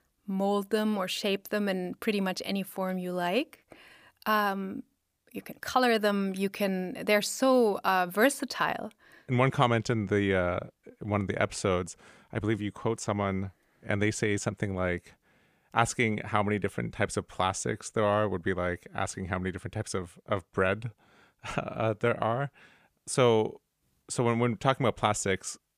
Mold them or shape them in pretty much any form you like. Um, you can color them. You can—they're so uh, versatile. In one comment in the uh, one of the episodes, I believe you quote someone, and they say something like, "Asking how many different types of plastics there are would be like asking how many different types of of bread uh, there are." So, so when, when we're talking about plastics,